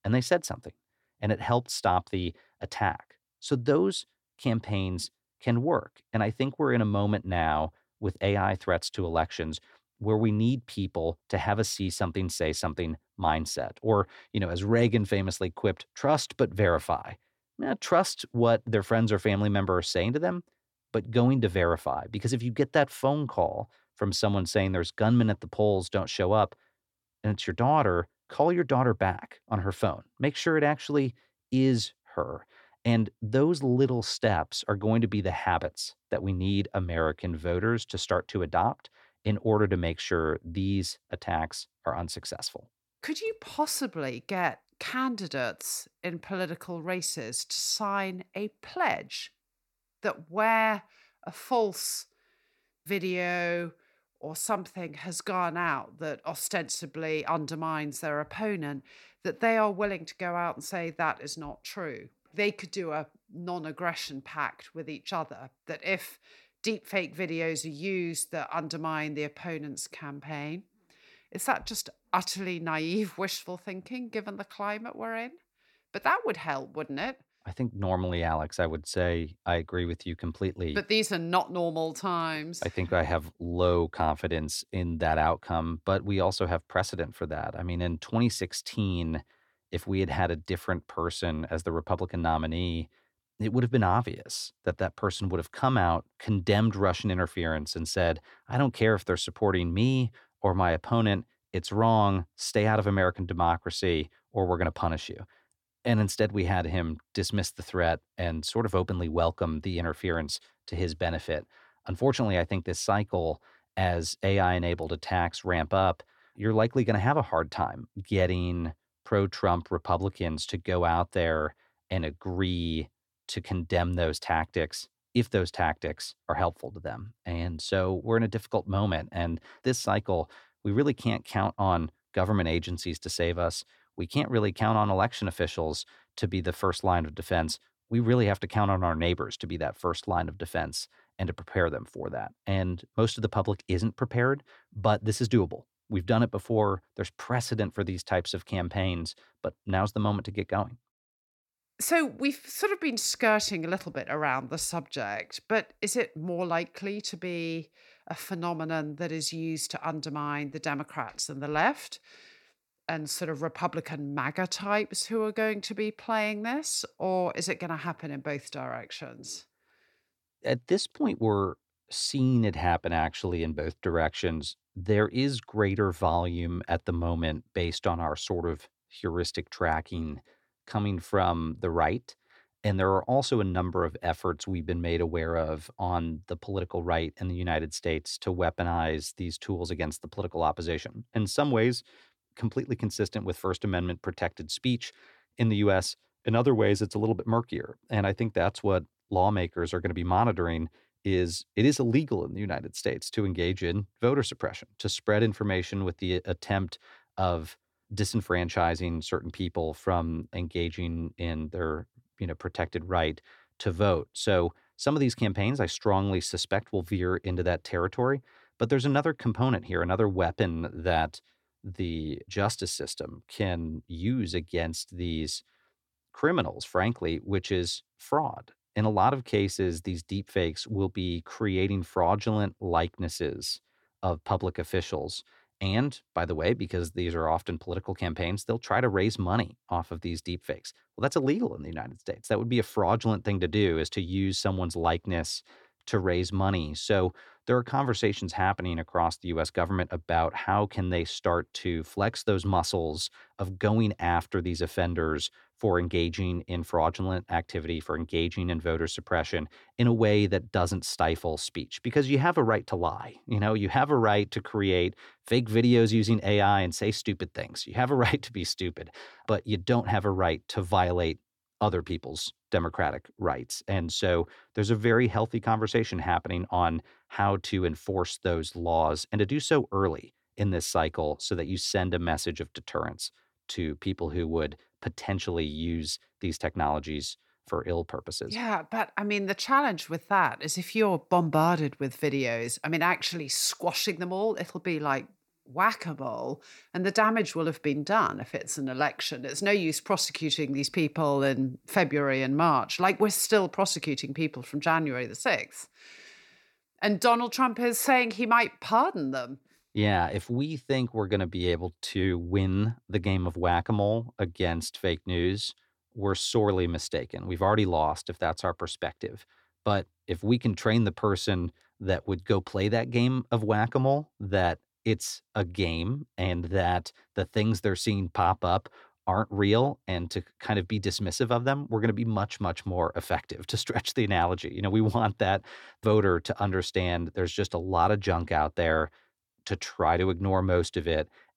and they said something and it helped stop the attack. So, those campaigns can work. And I think we're in a moment now with AI threats to elections where we need people to have a see something, say something mindset. Or, you know, as Reagan famously quipped, trust but verify. Yeah, trust what their friends or family member are saying to them, but going to verify. Because if you get that phone call from someone saying there's gunmen at the polls, don't show up. And it's your daughter, call your daughter back on her phone. Make sure it actually is her. And those little steps are going to be the habits that we need American voters to start to adopt in order to make sure these attacks are unsuccessful. Could you possibly get candidates in political races to sign a pledge that where a false video? Or something has gone out that ostensibly undermines their opponent, that they are willing to go out and say that is not true. They could do a non aggression pact with each other that if deep fake videos are used that undermine the opponent's campaign. Is that just utterly naive, wishful thinking given the climate we're in? But that would help, wouldn't it? I think normally, Alex, I would say I agree with you completely. But these are not normal times. I think I have low confidence in that outcome. But we also have precedent for that. I mean, in 2016, if we had had a different person as the Republican nominee, it would have been obvious that that person would have come out, condemned Russian interference, and said, I don't care if they're supporting me or my opponent. It's wrong. Stay out of American democracy or we're going to punish you. And instead, we had him dismiss the threat and sort of openly welcome the interference to his benefit. Unfortunately, I think this cycle, as AI enabled attacks ramp up, you're likely going to have a hard time getting pro Trump Republicans to go out there and agree to condemn those tactics if those tactics are helpful to them. And so we're in a difficult moment. And this cycle, we really can't count on government agencies to save us. We can't really count on election officials to be the first line of defense. We really have to count on our neighbors to be that first line of defense and to prepare them for that. And most of the public isn't prepared, but this is doable. We've done it before. There's precedent for these types of campaigns, but now's the moment to get going. So we've sort of been skirting a little bit around the subject, but is it more likely to be a phenomenon that is used to undermine the Democrats and the left? And sort of Republican MAGA types who are going to be playing this, or is it going to happen in both directions? At this point, we're seeing it happen actually in both directions. There is greater volume at the moment based on our sort of heuristic tracking coming from the right. And there are also a number of efforts we've been made aware of on the political right in the United States to weaponize these tools against the political opposition. In some ways, completely consistent with first amendment protected speech in the US in other ways it's a little bit murkier and i think that's what lawmakers are going to be monitoring is it is illegal in the united states to engage in voter suppression to spread information with the attempt of disenfranchising certain people from engaging in their you know protected right to vote so some of these campaigns i strongly suspect will veer into that territory but there's another component here another weapon that the justice system can use against these criminals, frankly, which is fraud. In a lot of cases, these deepfakes will be creating fraudulent likenesses of public officials. And by the way, because these are often political campaigns, they'll try to raise money off of these deepfakes. Well, that's illegal in the United States. That would be a fraudulent thing to do is to use someone's likeness to raise money. So there are conversations happening across the US government about how can they start to flex those muscles of going after these offenders for engaging in fraudulent activity for engaging in voter suppression in a way that doesn't stifle speech because you have a right to lie, you know, you have a right to create fake videos using AI and say stupid things. You have a right to be stupid, but you don't have a right to violate other people's democratic rights. And so there's a very healthy conversation happening on how to enforce those laws and to do so early in this cycle so that you send a message of deterrence to people who would potentially use these technologies for ill purposes. Yeah. But I mean, the challenge with that is if you're bombarded with videos, I mean, actually squashing them all, it'll be like, Whack a mole, and the damage will have been done if it's an election. It's no use prosecuting these people in February and March, like we're still prosecuting people from January the 6th. And Donald Trump is saying he might pardon them. Yeah, if we think we're going to be able to win the game of whack a mole against fake news, we're sorely mistaken. We've already lost if that's our perspective. But if we can train the person that would go play that game of whack a mole, that it's a game, and that the things they're seeing pop up aren't real, and to kind of be dismissive of them, we're going to be much, much more effective to stretch the analogy. You know, we want that voter to understand there's just a lot of junk out there, to try to ignore most of it,